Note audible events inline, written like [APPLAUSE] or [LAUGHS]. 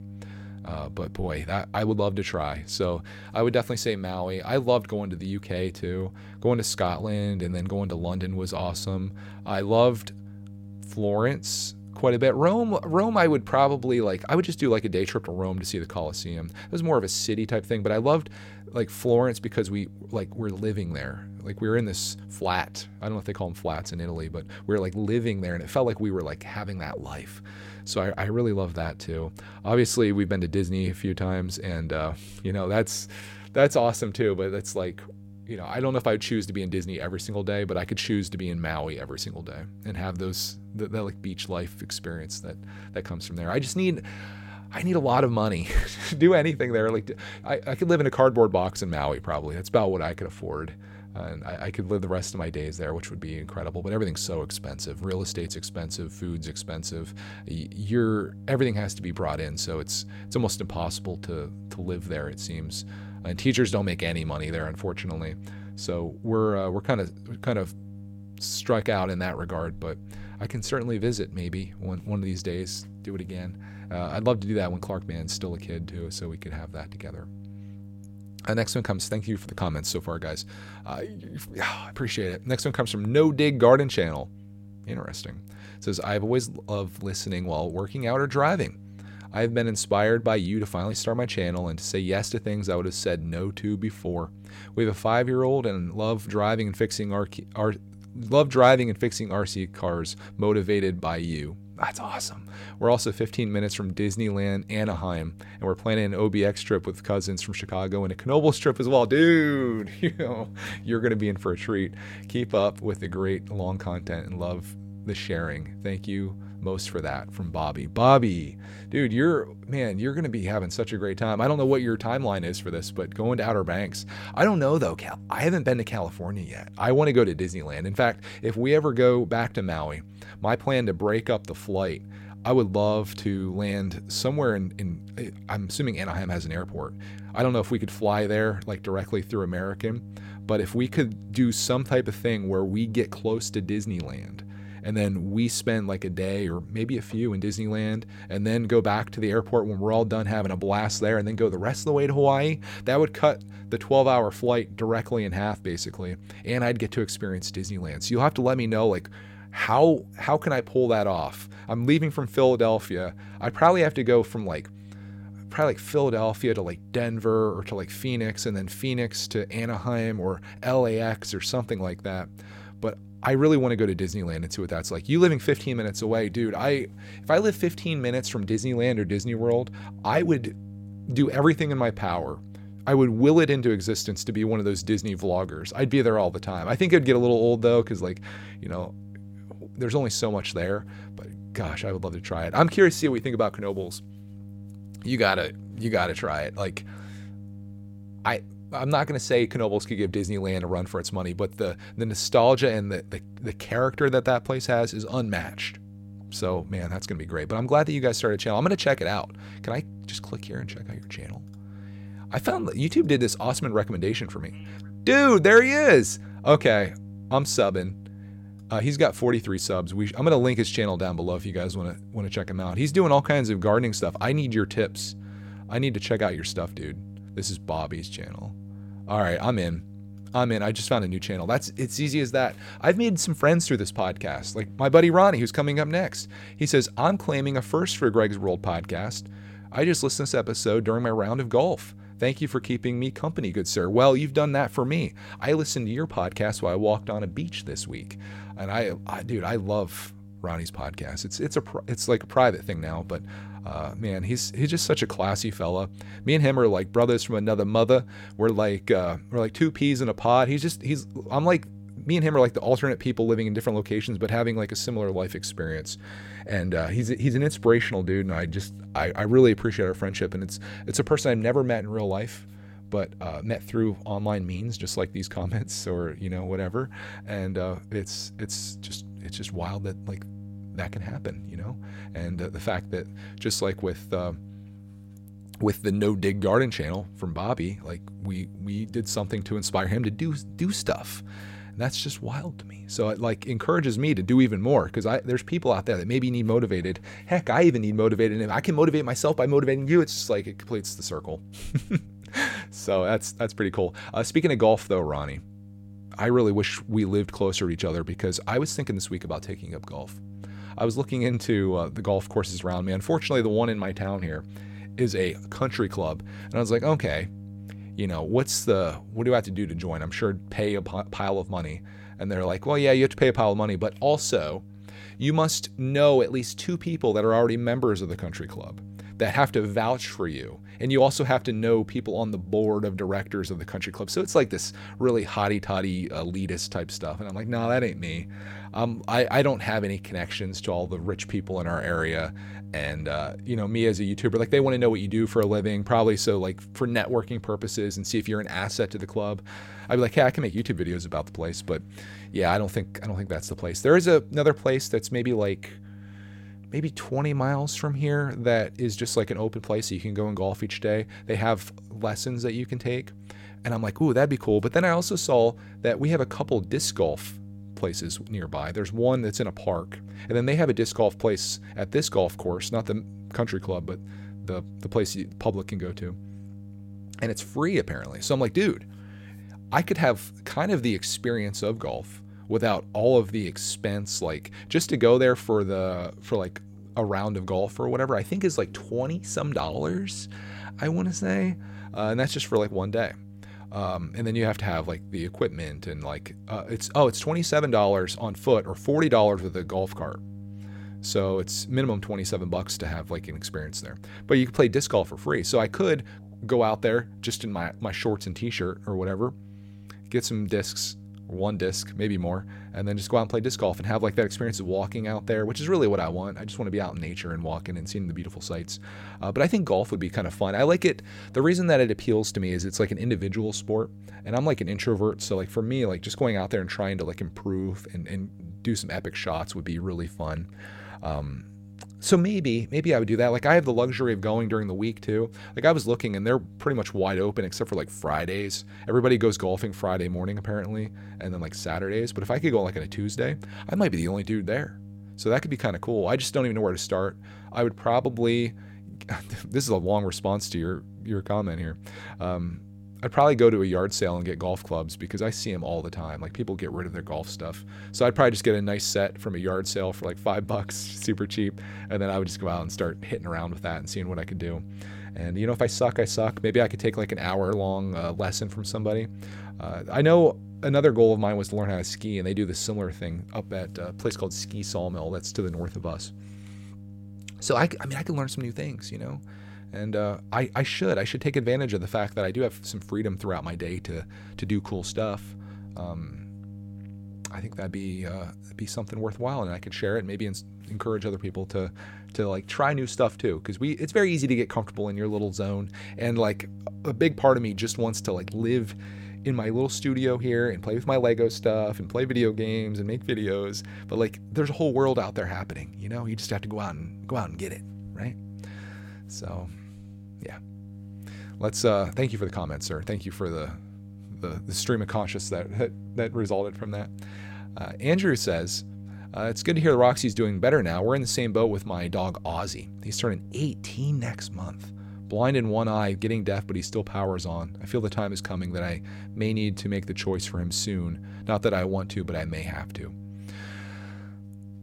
Uh, but boy, that I would love to try. So I would definitely say Maui. I loved going to the UK too. Going to Scotland and then going to London was awesome. I loved Florence quite a bit. Rome, Rome, I would probably like. I would just do like a day trip to Rome to see the Colosseum. It was more of a city type thing, but I loved like Florence, because we like, we're living there. Like we were in this flat. I don't know if they call them flats in Italy, but we we're like living there. And it felt like we were like having that life. So I, I really love that too. Obviously we've been to Disney a few times and, uh, you know, that's, that's awesome too. But that's like, you know, I don't know if I would choose to be in Disney every single day, but I could choose to be in Maui every single day and have those, that like beach life experience that, that comes from there. I just need, I need a lot of money to [LAUGHS] do anything there like do, I, I could live in a cardboard box in Maui probably. that's about what I could afford uh, and I, I could live the rest of my days there, which would be incredible, but everything's so expensive. real estate's expensive, food's expensive you're everything has to be brought in so it's it's almost impossible to, to live there. it seems and teachers don't make any money there unfortunately, so we're uh, we're kind of kind of struck out in that regard, but I can certainly visit maybe one, one of these days. Do it again. Uh, I'd love to do that when Clark man's still a kid too, so we could have that together. Uh, next one comes. Thank you for the comments so far, guys. Uh, yeah, I appreciate it. Next one comes from No Dig Garden Channel. Interesting. It says I've always loved listening while working out or driving. I have been inspired by you to finally start my channel and to say yes to things I would have said no to before. We have a five-year-old and love driving and fixing RC, our love driving and fixing RC cars, motivated by you that's awesome we're also 15 minutes from disneyland anaheim and we're planning an obx trip with cousins from chicago and a canabal strip as well dude you know you're going to be in for a treat keep up with the great long content and love the sharing thank you most for that from Bobby. Bobby, dude, you're, man, you're going to be having such a great time. I don't know what your timeline is for this, but going to Outer Banks. I don't know though, Cal. I haven't been to California yet. I want to go to Disneyland. In fact, if we ever go back to Maui, my plan to break up the flight, I would love to land somewhere in, in, I'm assuming Anaheim has an airport. I don't know if we could fly there like directly through American, but if we could do some type of thing where we get close to Disneyland and then we spend like a day or maybe a few in Disneyland and then go back to the airport when we're all done having a blast there and then go the rest of the way to Hawaii. That would cut the 12-hour flight directly in half basically. And I'd get to experience Disneyland. So you'll have to let me know like how how can I pull that off? I'm leaving from Philadelphia. I probably have to go from like probably like Philadelphia to like Denver or to like Phoenix and then Phoenix to Anaheim or LAX or something like that. I really want to go to Disneyland and see what that's like. You living fifteen minutes away, dude. I, if I live fifteen minutes from Disneyland or Disney World, I would do everything in my power. I would will it into existence to be one of those Disney vloggers. I'd be there all the time. I think I'd get a little old though, because like, you know, there's only so much there. But gosh, I would love to try it. I'm curious to see what you think about Knobels. You gotta, you gotta try it. Like, I. I'm not going to say Canovals could give Disneyland a run for its money, but the the nostalgia and the, the, the character that that place has is unmatched. So, man, that's going to be great. But I'm glad that you guys started a channel. I'm going to check it out. Can I just click here and check out your channel? I found that YouTube did this awesome recommendation for me. Dude, there he is. Okay, I'm subbing. Uh, he's got 43 subs. We I'm going to link his channel down below if you guys want to want to check him out. He's doing all kinds of gardening stuff. I need your tips. I need to check out your stuff, dude this is bobby's channel all right i'm in i'm in i just found a new channel that's it's easy as that i've made some friends through this podcast like my buddy ronnie who's coming up next he says i'm claiming a first for greg's world podcast i just listened to this episode during my round of golf thank you for keeping me company good sir well you've done that for me i listened to your podcast while i walked on a beach this week and i, I dude i love ronnie's podcast it's, it's, a, it's like a private thing now but uh, man, he's, he's just such a classy fella. Me and him are like brothers from another mother. We're like, uh, we're like two peas in a pod. He's just, he's I'm like me and him are like the alternate people living in different locations, but having like a similar life experience. And, uh, he's, he's an inspirational dude. And I just, I, I really appreciate our friendship. And it's, it's a person I've never met in real life, but, uh, met through online means just like these comments or, you know, whatever. And, uh, it's, it's just, it's just wild that like, that can happen you know and uh, the fact that just like with uh, with the no dig garden channel from bobby like we we did something to inspire him to do do stuff and that's just wild to me so it like encourages me to do even more because i there's people out there that maybe need motivated heck i even need motivated and i can motivate myself by motivating you it's just like it completes the circle [LAUGHS] so that's that's pretty cool uh, speaking of golf though ronnie i really wish we lived closer to each other because i was thinking this week about taking up golf I was looking into uh, the golf courses around me. Unfortunately, the one in my town here is a country club. And I was like, okay, you know, what's the, what do I have to do to join? I'm sure pay a pile of money. And they're like, well, yeah, you have to pay a pile of money. But also, you must know at least two people that are already members of the country club that have to vouch for you. And you also have to know people on the board of directors of the country club. So it's like this really hottie totty elitist type stuff. And I'm like, no, nah, that ain't me. Um, I, I don't have any connections to all the rich people in our area. And, uh, you know, me as a YouTuber, like they wanna know what you do for a living, probably so like for networking purposes and see if you're an asset to the club. I'd be like, hey, I can make YouTube videos about the place, but yeah, I don't think, I don't think that's the place. There is a, another place that's maybe like maybe 20 miles from here that is just like an open place so you can go and golf each day they have lessons that you can take and i'm like ooh that'd be cool but then i also saw that we have a couple disc golf places nearby there's one that's in a park and then they have a disc golf place at this golf course not the country club but the, the place the public can go to and it's free apparently so i'm like dude i could have kind of the experience of golf without all of the expense like just to go there for the for like a round of golf or whatever i think is like 20 some dollars i want to say uh, and that's just for like one day um, and then you have to have like the equipment and like uh, it's oh it's 27 dollars on foot or 40 dollars with a golf cart so it's minimum 27 bucks to have like an experience there but you can play disc golf for free so i could go out there just in my, my shorts and t-shirt or whatever get some discs one disc maybe more and then just go out and play disc golf and have like that experience of walking out there which is really what i want i just want to be out in nature and walking and seeing the beautiful sights uh, but i think golf would be kind of fun i like it the reason that it appeals to me is it's like an individual sport and i'm like an introvert so like for me like just going out there and trying to like improve and and do some epic shots would be really fun um so maybe maybe I would do that. Like I have the luxury of going during the week too. Like I was looking and they're pretty much wide open except for like Fridays. Everybody goes golfing Friday morning apparently and then like Saturdays. But if I could go like on a Tuesday, I might be the only dude there. So that could be kind of cool. I just don't even know where to start. I would probably This is a long response to your your comment here. Um I'd probably go to a yard sale and get golf clubs because I see them all the time. Like, people get rid of their golf stuff. So, I'd probably just get a nice set from a yard sale for like five bucks, super cheap. And then I would just go out and start hitting around with that and seeing what I could do. And, you know, if I suck, I suck. Maybe I could take like an hour long uh, lesson from somebody. Uh, I know another goal of mine was to learn how to ski, and they do the similar thing up at a place called Ski Sawmill that's to the north of us. So, I, I mean, I can learn some new things, you know? And uh, I, I should I should take advantage of the fact that I do have some freedom throughout my day to to do cool stuff. Um, I think that'd be uh, be something worthwhile, and I could share it. And maybe in- encourage other people to to like try new stuff too, because we it's very easy to get comfortable in your little zone. And like a big part of me just wants to like live in my little studio here and play with my Lego stuff and play video games and make videos. But like, there's a whole world out there happening. You know, you just have to go out and go out and get it, right? So, yeah. Let's uh, thank you for the comments sir. Thank you for the the, the stream of consciousness that that resulted from that. Uh, Andrew says, uh, "It's good to hear Roxy's doing better now. We're in the same boat with my dog Ozzy. He's turning 18 next month. Blind in one eye, getting deaf, but he still powers on. I feel the time is coming that I may need to make the choice for him soon. Not that I want to, but I may have to."